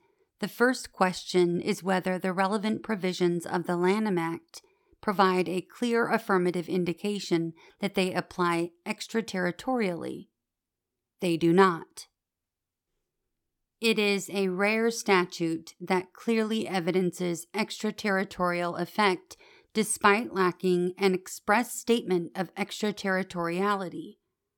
the first question is whether the relevant provisions of the Lanham Act. Provide a clear affirmative indication that they apply extraterritorially. They do not. It is a rare statute that clearly evidences extraterritorial effect despite lacking an express statement of extraterritoriality.